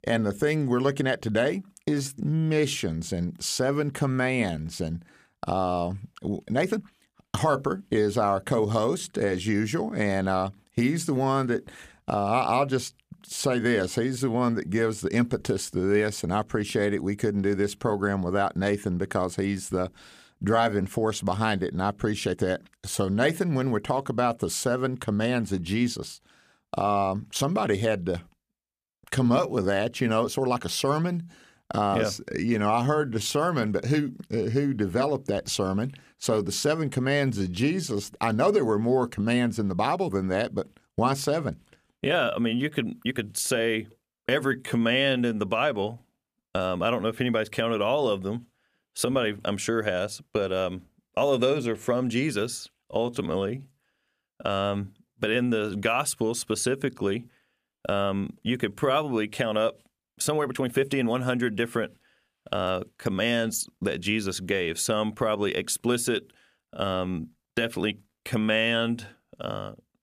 And the thing we're looking at today is missions and seven commands. And uh, Nathan, Harper is our co host, as usual, and uh, he's the one that uh, I'll just say this he's the one that gives the impetus to this, and I appreciate it. We couldn't do this program without Nathan because he's the driving force behind it, and I appreciate that. So, Nathan, when we talk about the seven commands of Jesus, um, somebody had to come up with that, you know, it's sort of like a sermon. Uh, yeah. You know, I heard the sermon, but who uh, who developed that sermon? So the seven commands of Jesus. I know there were more commands in the Bible than that, but why seven? Yeah, I mean, you could you could say every command in the Bible. Um, I don't know if anybody's counted all of them. Somebody, I'm sure, has, but um, all of those are from Jesus ultimately. Um, but in the gospel specifically, um, you could probably count up somewhere between fifty and one hundred different. Uh, commands that Jesus gave, some probably explicit, um, definitely command uh,